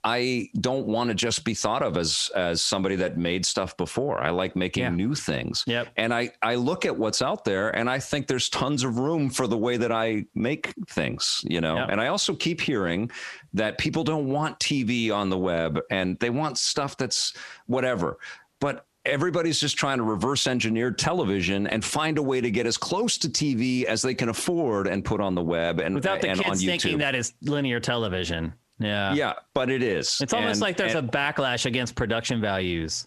I don't want to just be thought of as, as somebody that made stuff before. I like making yeah. new things. Yep. And I, I look at what's out there and I think there's tons of room for the way that I make things, you know? Yep. And I also keep hearing that people don't want TV on the web and they want stuff that's whatever. But everybody's just trying to reverse engineer television and find a way to get as close to TV as they can afford and put on the web and on YouTube. Without the uh, and kids thinking YouTube. that is linear television. Yeah. Yeah, but it is. It's and, almost like there's and, a backlash against production values